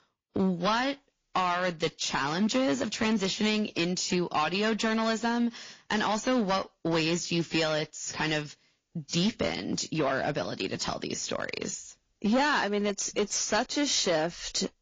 what are the challenges of transitioning into audio journalism? And also, what ways do you feel it's kind of deepened your ability to tell these stories? Yeah, I mean it's it's such a shift.